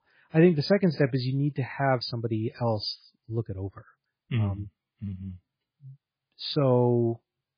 i think the second step is you need to have somebody else look it over mm-hmm. Um, mm-hmm. so